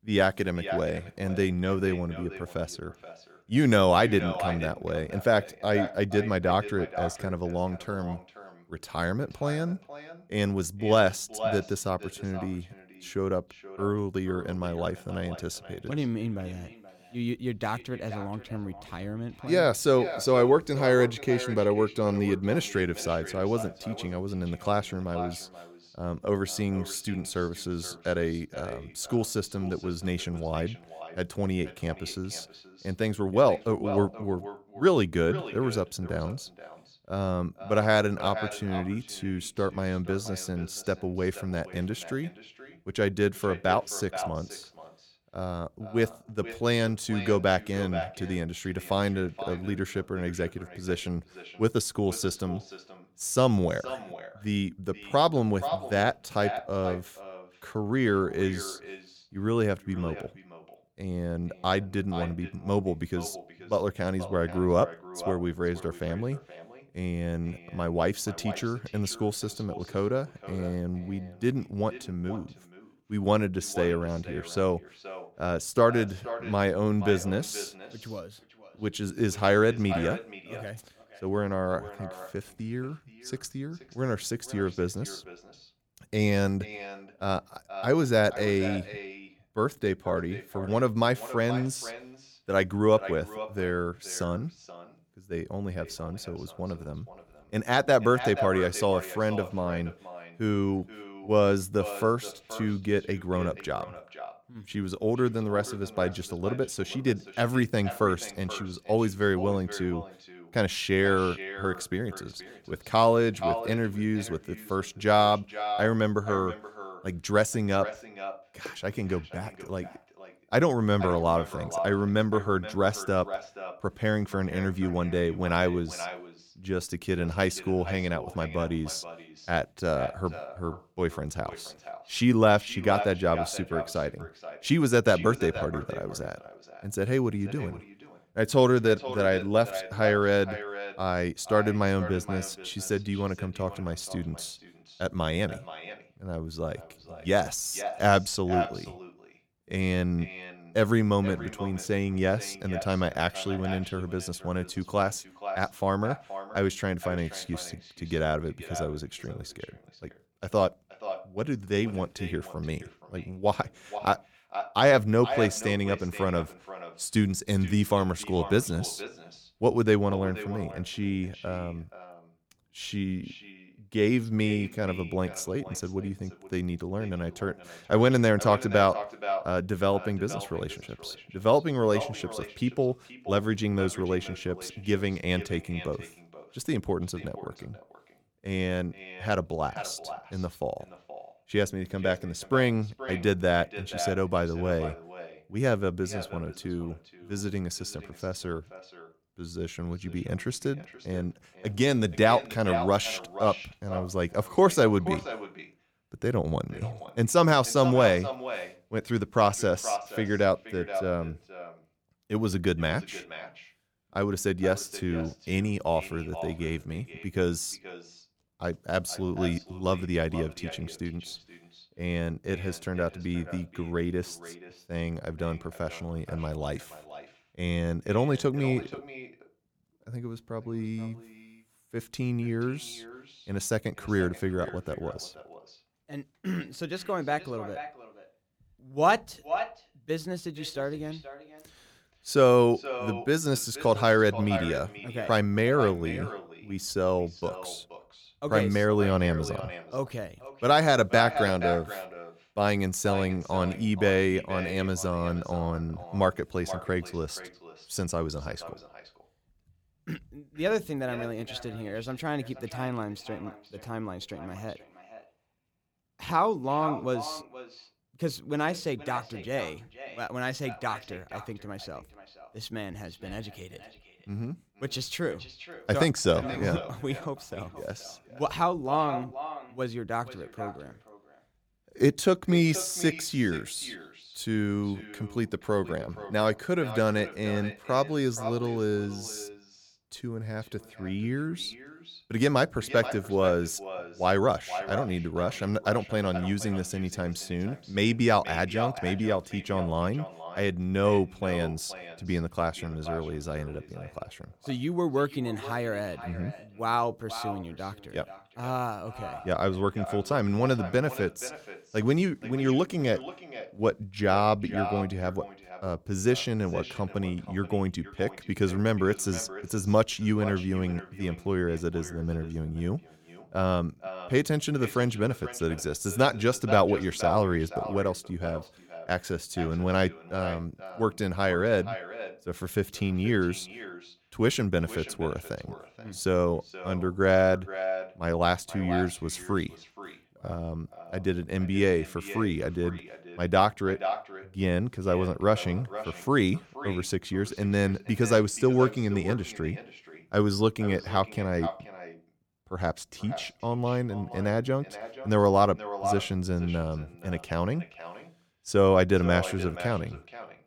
the academic way and they know they want to be a professor. You know, I didn't come that way. In fact, I, I did my doctorate as kind of a long term. Retirement plan, and was blessed that this opportunity showed up earlier in my life than I anticipated. What do you mean by that? You, you, your doctorate as a long-term retirement plan. Yeah, so so I worked in higher education, but I worked on the administrative side. So I wasn't teaching. I wasn't in the classroom. I was um, overseeing student services at a um, school system that was nationwide, had twenty-eight campuses, and things were well uh, were were really good. There was ups and downs. Um, but I had an opportunity to start my own business and step away from that industry, which I did for about six months uh, with the plan to go back into the industry to find a, a leadership or an executive position with a school system somewhere. The, the problem with that type of career is you really have to be mobile. And I didn't want to be mobile because Butler County is where I grew up, it's where we've raised our family and my wife's a teacher in the school system at lakota and we didn't want to move we wanted to stay around here so i uh, started my own business which was which is, is higher ed media okay so we're in our i think fifth year sixth year we're in our sixth year of business and uh, i was at a birthday party for one of my friends that i grew up with their son because they only have sons so it was one of them and at that birthday party i saw a friend of mine who was the first to get a grown-up job hmm. she was older than the rest of us by just a little bit so she did everything first and she was always very willing to kind of share her experiences with college with interviews with the first job i remember her like dressing up gosh i can go back to like i don't remember a lot of things i remember her dressed up Preparing for an interview one day when I was just a kid in high school, hanging out with my buddies at uh, her her boyfriend's house. She left. She got that job it was super exciting. She was at that birthday party that I was at and said, "Hey, what are you doing?" I told her that that I had left higher ed. I started my own business. She said, "Do you want to come talk to my students at Miami?" And I was like, "Yes, absolutely." And every moment between saying yes and the time i actually went into her business 102 class at farmer i was trying to find an excuse to, to get out of it because i was extremely scared like i thought what do they want to hear from me like why I, I have no place standing up in front of students in the farmer school of business what would they want to learn from me and she um, she gave me kind of a blank slate and said what do you think they need to learn and i turned i went in there and talked about uh, developing business relationships, developing relationships with people, leveraging those relationships, giving and taking both. Just the importance of networking. And had a blast in the fall. She asked me to come back in the spring. I did that. And she said, Oh, by the way, we have a Business 102 visiting assistant professor position. Would you be interested? And again, the doubt kind of rushed up. And I was like, Of course I would be. But they don't want me. And somehow, some way, went through the process figured out that um, it was a good match i would have said yes to any offer that they gave me because i absolutely loved the idea of teaching students and it has turned out to be the greatest thing i've done professionally in my life and it only took me i think it was probably 15 years in a second career to figure out what that was and so just going back a little bit what business did you start again? So the business is called Higher Ed Media. Okay. Primarily, we sell books. Okay. Primarily on Amazon. Okay. But I had a background of buying and selling on eBay, on Amazon, on Marketplace, and Craigslist since I was in high school. the other thing that I'm really interested in here is I'm trying to keep the time straight in, the timeline straight in my head. How long was... Because when I say Dr. J, when I say doctor, I think to myself, this man has been educated, mm-hmm. which is true. So I think so. We, yeah. we hope so. Yes. Well, how long was your doctorate program? It took me six years to complete the program. Now, I could have done it in probably as little as two and a half to three years. But again, my perspective was. Why rush? I don't need to rush. I'm not, I don't plan on using this anytime soon. Maybe I'll adjunct. Maybe I'll teach online. I had no plans to be in the classroom as early as I ended up being in the classroom. So you were working in higher ed mm-hmm. while pursuing your doctorate. Yeah. Ah. Okay. Yeah, I was working full time, and one of the benefits, like when you when you're looking at what job you're going to have, what uh, position and what company you're going to pick, because remember, it's as it's as much you interviewing the employer as it is them interviewing you. Um, Pay attention to the fringe benefits that exist. It's not just about what your salary is, but what else do you have access to? And when I um, worked in higher ed, so for 15 years, tuition benefits were a thing. Hmm. So, undergrad, my last two years was free. Wow. Um, I did an MBA for free. I did my doctorate again because I wasn't rushing for free over six years. And then, because I was still working in the industry, I was looking at how can I perhaps teach online in adjunct and there were a lot of positions in, um, in accounting so i did a master's of accounting